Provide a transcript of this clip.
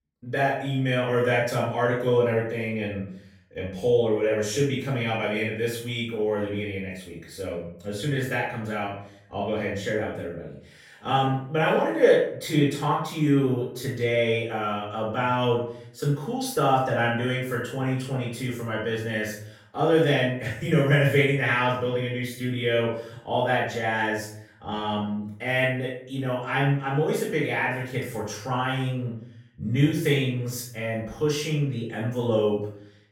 that email or that um, article and everything and and poll or whatever should be coming out by the end of this week or the beginning of next week. So as soon as that comes out, I'll go ahead and share that with everybody. Um, but I wanted to, to talk to you today uh, about some cool stuff that I'm doing for 2022 for my business, other than you know renovating the house, building a new studio, all that jazz. Um, and you know, I'm I'm always a big advocate for trying new things and pushing the envelope.